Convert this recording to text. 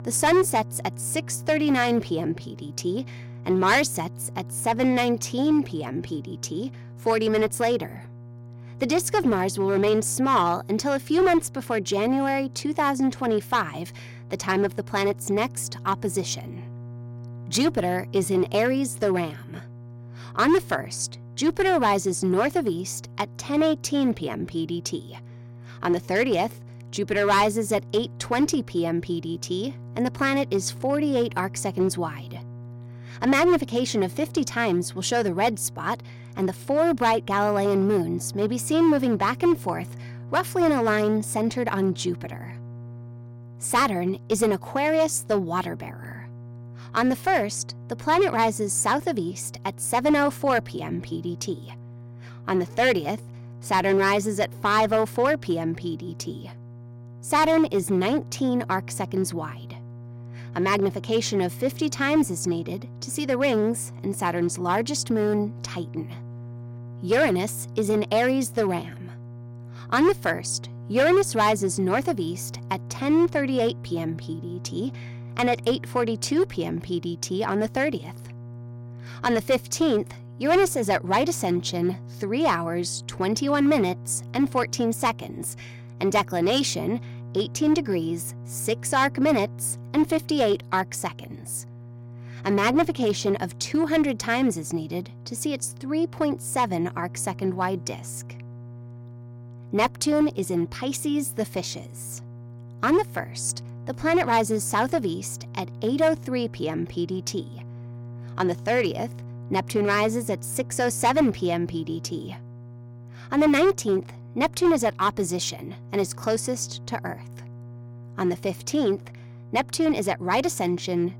the sun sets at 6:39 p.m. PDT, and Mars sets at 7:19 p.m. PDT, forty minutes later. The disk of Mars will remain small until a few months before January 2025, the time of the planet's next opposition. Jupiter is in Aries, the Ram. On the 1st, Jupiter rises north of east at 10:18 p.m. PDT. On the 30th, Jupiter rises at 8:20 p.m. PDT and the planet is 48 arcseconds wide. A magnification of 50 times will show the red spot and the four bright Galilean moons may be seen moving back and forth roughly in a line centered on Jupiter. Saturn is in Aquarius the water bearer. On the 1st the planet rises south of east at 7:04 p.m. PDT. On the 30th Saturn rises at 5:04 p.m. PDT. Saturn is 19 arc seconds wide. A magnification of 50 times is needed to see the rings and Saturn's largest moon Titan. Uranus is in Aries the Ram. On the 1st, Uranus rises north of east at 10:38 p.m. PDT and at 8:42 p.m. PDT on the 30th. On the 15th, Uranus is at right ascension 3 hours 21 minutes and 14 seconds and declination 18 degrees, 6 arc minutes, and 58 arc seconds. A magnification of 200 times is needed to see its 3.7 arc second wide disk. Neptune is in Pisces the Fishes. On the 1st, the planet rises south of east at 8.03 pm PDT. On the 30th, Neptune rises at 6.07 pm PDT. On the 19th, Neptune is at opposition and is closest to Earth. On the 15th, Neptune is at right ascension